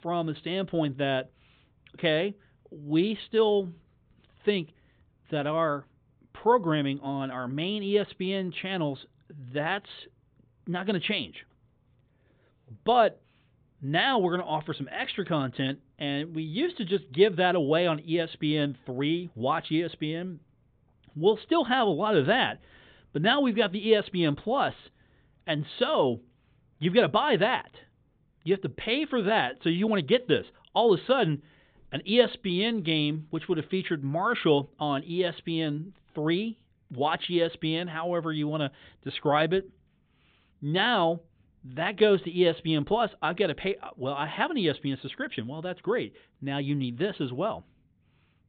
the standpoint that okay, we still think that our programming on our main ESPN channels that's not going to change. But now we're going to offer some extra content and we used to just give that away on ESPN3, watch ESPN. We'll still have a lot of that but now we've got the espn plus and so you've got to buy that you have to pay for that so you want to get this all of a sudden an espn game which would have featured marshall on espn 3 watch espn however you want to describe it now that goes to espn plus i've got to pay well i have an espn subscription well that's great now you need this as well